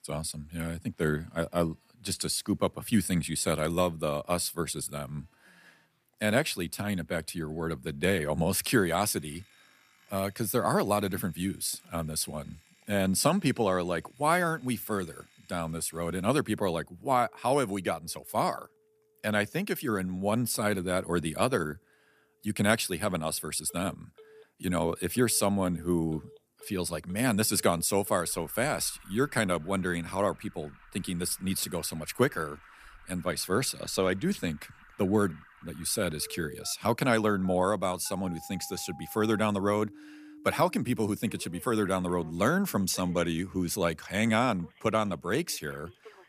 awesome yeah i think they're I, I, just to scoop up a few things you said i love the us versus them and actually tying it back to your word of the day almost curiosity because uh, there are a lot of different views on this one and some people are like, why aren't we further down this road? And other people are like, why, how have we gotten so far? And I think if you're in one side of that or the other, you can actually have an us versus them. You know, if you're someone who feels like, man, this has gone so far so fast, you're kind of wondering, how are people thinking this needs to go so much quicker and vice versa? So I do think the word that you said is curious. How can I learn more about someone who thinks this should be further down the road? But how can people who think it should be further down the road learn from somebody who's like, hang on, put on the brakes here?